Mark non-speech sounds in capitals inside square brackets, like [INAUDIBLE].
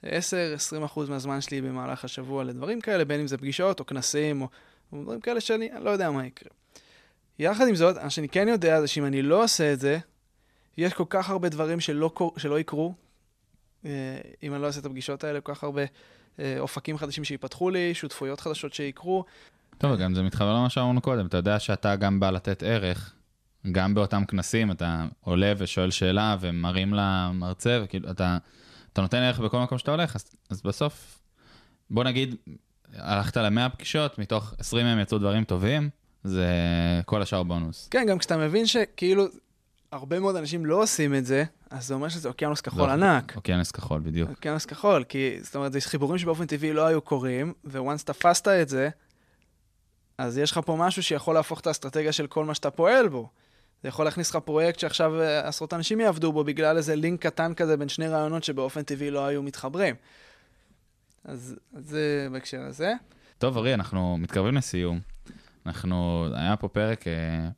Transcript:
10-20 אחוז מהזמן שלי במהלך השבוע לדברים כאלה, בין אם זה פגישות או כנסים או דברים כאלה שאני לא יודע מה יקרה. יחד עם זאת, מה שאני כן יודע זה שאם אני לא עושה את זה, יש כל כך הרבה דברים שלא, קור... שלא יקרו, אם אני לא אעשה את הפגישות האלה, כל כך הרבה אופקים חדשים שיפתחו לי, שותפויות חדשות שיקרו. טוב, [אח] גם זה מתחבר למה [אח] שאמרנו קודם, אתה יודע שאתה גם בא לתת ערך. גם באותם כנסים אתה עולה ושואל שאלה ומרים למרצה, וכאילו אתה, אתה נותן ערך בכל מקום שאתה הולך, אז, אז בסוף, בוא נגיד, הלכת למאה פגישות, מתוך 20 מהם יצאו דברים טובים, זה כל השאר בונוס. כן, גם כשאתה מבין שכאילו הרבה מאוד אנשים לא עושים את זה, אז זה אומר שזה אוקיינוס כחול זאת, ענק. אוקיינוס כחול, בדיוק. אוקיינוס כחול, כי זאת אומרת, זה חיבורים שבאופן טבעי לא היו קורים, וואנס תפסת את זה, אז יש לך פה משהו שיכול להפוך את האסטרטגיה של כל מה שאתה פועל ב זה יכול להכניס לך פרויקט שעכשיו עשרות אנשים יעבדו בו בגלל איזה לינק קטן כזה בין שני רעיונות שבאופן טבעי לא היו מתחברים. אז, אז בקשה, זה בהקשר הזה. טוב, ארי, אנחנו מתקרבים לסיום. אנחנו, היה פה פרק